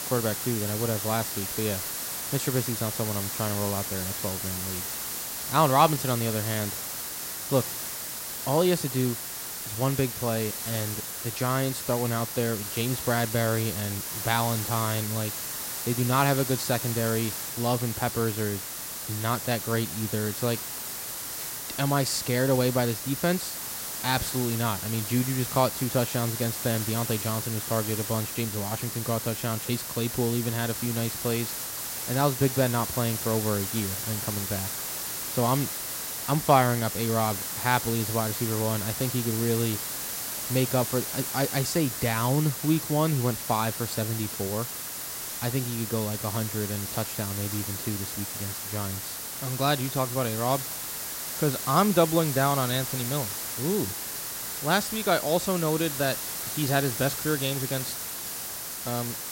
quarterback too than I would have last week. But yeah, Mr. Trubisky's not someone I'm trying to roll out there in a twelve man league. Allen Robinson on the other hand, look, all he has to do. Is one big play, and the Giants throwing out there with James Bradbury and Ballantyne. Like, they do not have a good secondary. Love and Peppers are not that great either. It's like, am I scared away by this defense? Absolutely not. I mean, Juju just caught two touchdowns against them. Deontay Johnson was targeted a bunch. James Washington caught a touchdown. Chase Claypool even had a few nice plays. And that was Big Ben not playing for over a year and coming back. So I'm. I'm firing up A Rob happily as a wide receiver. One, I think he could really make up for I, I I say down week one, he went five for 74. I think he could go like 100 and a touchdown, maybe even two this week against the Giants. I'm glad you talked about A Rob because I'm doubling down on Anthony Miller. Ooh, last week I also noted that he's had his best career games against um,